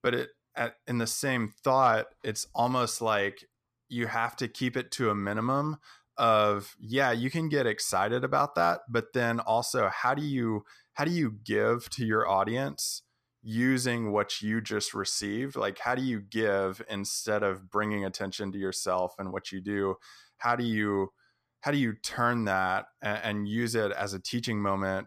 but it at, in the same thought it's almost like you have to keep it to a minimum of yeah you can get excited about that but then also how do you how do you give to your audience using what you just received like how do you give instead of bringing attention to yourself and what you do how do you how do you turn that and, and use it as a teaching moment